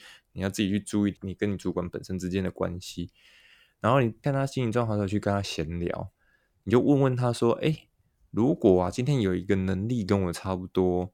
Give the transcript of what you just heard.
你要自己去注意你跟你主管本身之间的关系，然后你看他心情状况再去跟他闲聊，你就问问他说：“哎，如果啊，今天有一个能力跟我差不多